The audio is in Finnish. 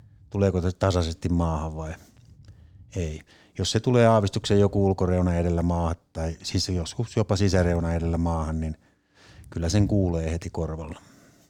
tuleeko se tasaisesti maahan vai ei jos se tulee aavistukseen joku ulkoreuna edellä maahan, tai siis joskus jopa sisäreuna edellä maahan, niin kyllä sen kuulee heti korvalla.